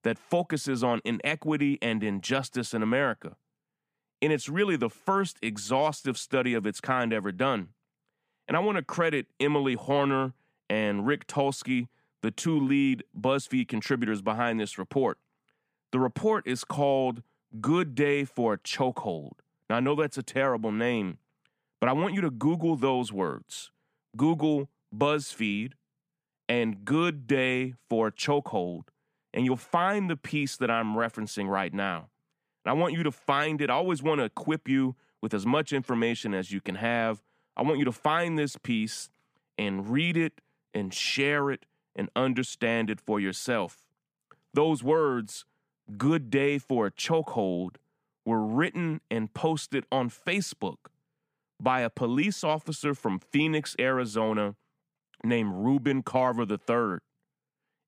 that focuses on inequity and injustice in America. And it's really the first exhaustive study of its kind ever done. And I want to credit Emily Horner and Rick Tolsky, the two lead BuzzFeed contributors behind this report. The report is called Good Day for a Chokehold. Now I know that's a terrible name, but I want you to Google those words. Google Buzzfeed and Good Day for a Chokehold. And you'll find the piece that I'm referencing right now. And I want you to find it. I always want to equip you with as much information as you can have. I want you to find this piece and read it and share it and understand it for yourself. Those words, Good Day for a Chokehold, were written and posted on Facebook by a police officer from Phoenix, Arizona named Ruben Carver III.